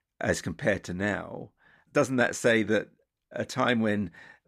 as compared to now, doesn't that say that a time when